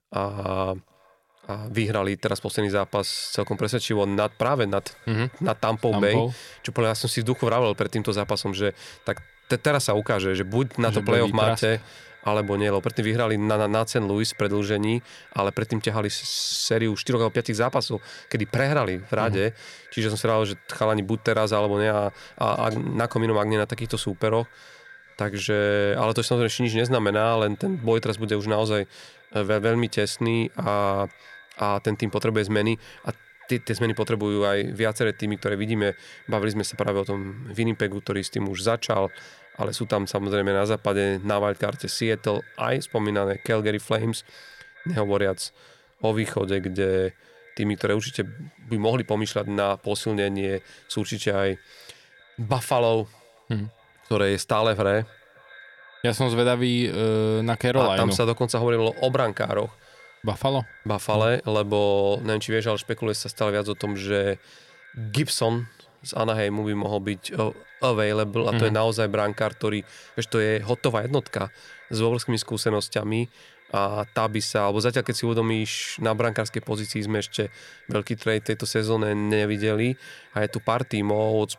a, vyhrali teraz posledný zápas celkom presvedčivo nad, práve nad, mm-hmm. nad tampou, tampou Bay, čo povedal ja som si v duchu pred týmto zápasom, že tak te, teraz sa ukáže, že buď na že to play-off máte prast. alebo nie, lebo predtým vyhrali na cen na, na Louis v predĺžení, ale predtým ťahali sériu 4-5 zápasov, kedy prehrali v rade, mm-hmm. čiže som si rád že chalani buď teraz alebo nie, a, a, a kominom, ak nie na takýchto súperoch, takže, ale to samozrejme ešte nič neznamená, len ten boj teraz bude už naozaj veľmi tesný a a ten tým potrebuje zmeny a tie, tie zmeny potrebujú aj viaceré týmy, ktoré vidíme. Bavili sme sa práve o tom Winnipegu, ktorý s tým už začal, ale sú tam samozrejme na západe na wildcarte Seattle aj spomínané Calgary Flames, nehovoriac o východe, kde týmy, ktoré určite by mohli pomýšľať na posilnenie, sú určite aj Buffalo, hm. ktoré je stále v hre. Ja som zvedavý uh, na Carolina. A tam sa dokonca hovorilo o brankároch, Bafalo. Bafale, lebo neviem či vieš, ale špekuluje sa stále viac o tom, že Gibson z Anaheimu by mohol byť available a to mm. je naozaj brankár, ktorý... vieš, to je hotová jednotka s obrovskými skúsenosťami. a tá by sa, alebo zatiaľ keď si uvedomíš, na brankárskej pozícii sme ešte veľký trade tejto sezóne nevideli a je tu pár tímov od